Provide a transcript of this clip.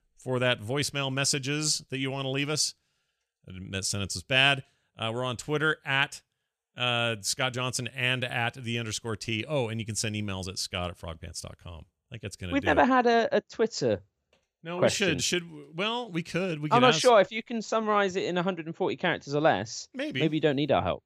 for that voicemail messages that you want to leave us. That sentence was bad. Uh, we're on Twitter at uh, Scott Johnson and at the underscore T. Oh, and you can send emails at Scott at frogpants.com. I think that's going to do We've never it. had a, a Twitter. No, question. we should. Should we? Well, we could. We. I'm could not ask. sure. If you can summarize it in 140 characters or less, maybe. Maybe you don't need our help.